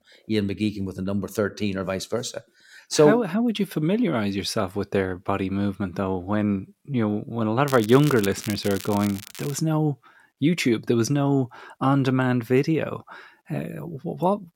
and Ian McGeegan with the number thirteen, or vice versa. So, how, how would you familiarize yourself with their body movement, though? When you know, when a lot of our younger listeners are going, there was no YouTube, there was no on-demand video. Uh, what